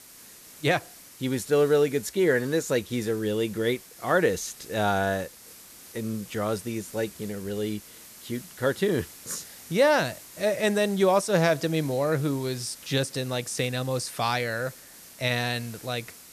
yeah he was still a really good skier and in this like he's a really great artist uh and draws these like you know really cute cartoons yeah and then you also have demi moore who was just in like saint elmo's fire and like